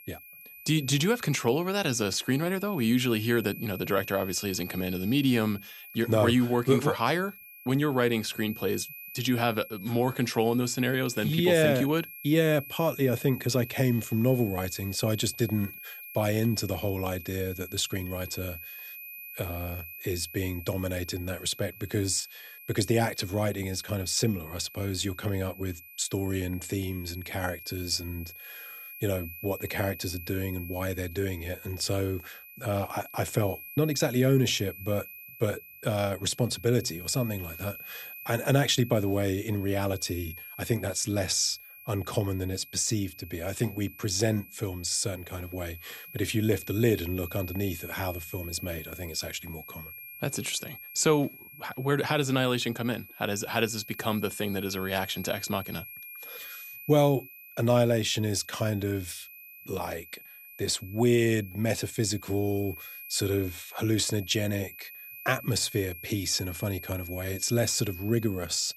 Yeah. Did you have control over that as a screenwriter? Though we usually hear that you know the director obviously is in command of the medium. You're, no, were you working but, for hire when you're writing screenplays? Did you have more control in those scenarios than people yeah, think you would? Yeah, partly I think because I came from novel writing, so I just didn't buy into the whole idea that the screenwriter uh, is being dominated in that respect. Because because the act of writing is kind of similar, I suppose you're coming up with story and themes and characters and. You know what the characters are doing and why they're doing it, and so uh, I, I felt not exactly ownership, but but uh, responsibility or something like that. And, and actually, by the way, in reality, I think that's less uncommon than it's perceived to be. I think we present films a certain kind of way, but if you lift the lid and look underneath at how the film is made, I think it's actually more common. That's interesting. So, where how does Annihilation come in? How does how does this become the thing that is a reaction to Ex Machina? Well. Annihilation is kind of like this weird metaphysical, sort of hallucinogenic atmosphere piece in a funny kind of way. It's less sort of rigorous.